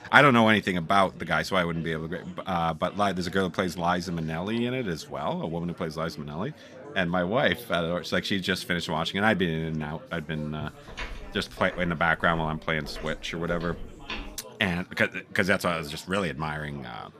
I don't know anything about the guy, so I wouldn't be able to, uh, but uh, there's a girl who plays Liza Minnelli in it as well, a woman who plays Liza Minnelli. And my wife, she's like, she's just finished watching, and i have been in out, I'd been, I'd been uh, just playing in the background while I'm playing Switch or whatever. And because, that's why I was just really admiring. Uh,